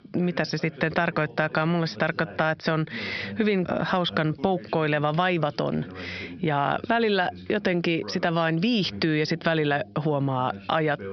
Mitä se sitten tarkoittaakaan? Mulle se tarkoittaa, että se on hyvin hauskan poukkoileva, vaivaton. Ja välillä jotenkin sitä vain viihtyy ja sitten välillä huomaa